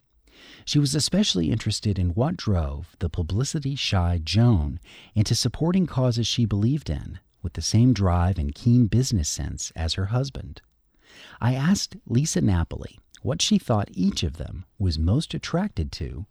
She was especially interested in what drove the publicity shy Joan into supporting causes she believed in, with the same drive and keen business sense as her husband. I asked Lisa Napoli what she thought each of them was most attracted to